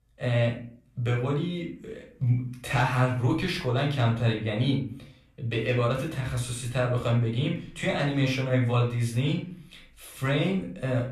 به قولی تحرکش کلن کمتره یعنی به عبارت تخصصی تر بخوایم بگیم توی انیمیشن های والدیزنی فریم